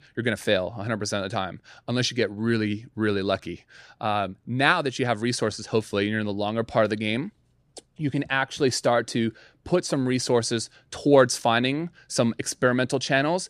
you're going to fail 100% of the time unless you get really really lucky um, now that you have resources hopefully and you're in the longer part of the game you can actually start to put some resources towards finding some experimental channels